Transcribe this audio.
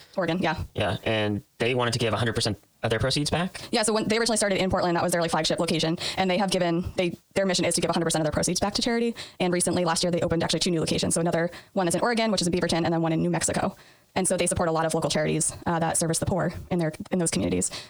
oregon yeah yeah and they wanted to give hundred percent of their proceeds back yeah so when they originally started in portland that was their like flagship location and they have given they their mission is to give 100% of their proceeds back to charity and recently last year they opened actually two new locations so another one that's in oregon which is in beaverton and then one in new mexico and so they support a lot of local charities uh, that service the poor in their in those communities